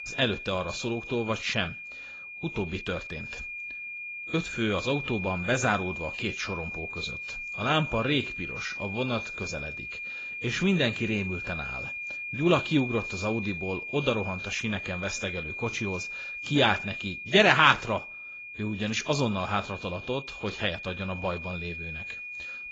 az előtte arra szólóktól vagy sem. Utóbbi történt. Öt fő az autóban bezáródva a két sorompó között. A lámpa régpiros, a vonat közeledik, és mindenki rémülten áll. Gyula kiugrott az Audiból, odarohant a sineken vesztegelő kocsihoz, kiált neki, gyere hátra! Ő ugyanis azonnal hátratalatott, hogy helyet adjon a bajban lévőnek.